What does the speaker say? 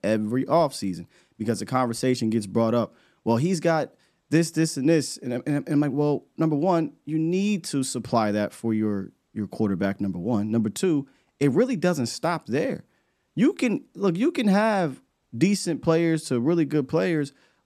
every off season because the conversation gets brought up well he's got this, this, and this, and I'm like, well, number one, you need to supply that for your your quarterback. Number one, number two, it really doesn't stop there. You can look, you can have decent players to really good players,